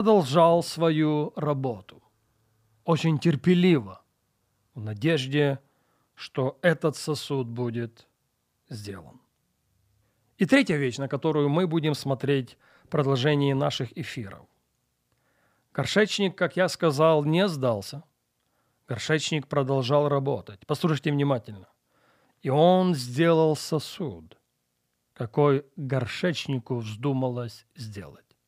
свою работу. Очень терпеливо. В надежде, что этот сосуд будет сделан. И третья вещь, на которую мы будем смотреть в продолжении наших эфиров. Коршечник, как я сказал, не сдался – Горшечник продолжал работать. Послушайте внимательно. И он сделал сосуд, какой горшечнику вздумалось